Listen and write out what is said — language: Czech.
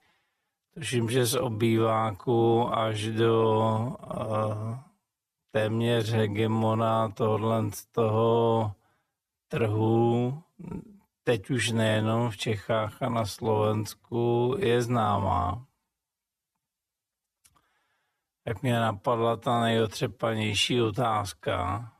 tuším, že z obýváku až do uh, téměř hegemona z toho trhu, teď už nejenom v Čechách a na Slovensku, je známá. Jak mě napadla ta nejotřepanější otázka,